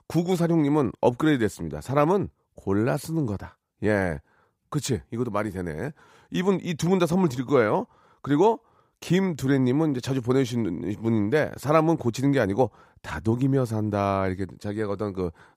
구구사룡님은 업그레이드 됐습니다. 사람은 골라 쓰는 거다. 예, 그치 이것도 말이 되네. 이분, 이두분다 선물 드릴 거예요. 그리고 김두래님은 이제 자주 보내주신 분인데 사람은 고치는 게 아니고. 다독이며 산다 이렇게 자기가 어떤 그